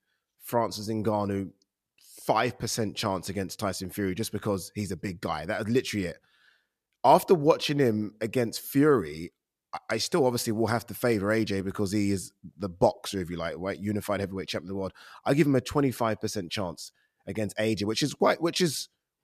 francis Ngannou 5% chance against tyson fury just because he's a big guy that's literally it after watching him against fury i still obviously will have to favor aj because he is the boxer if you like right? unified heavyweight champion of the world i give him a 25% chance against aj which is, quite, which, is,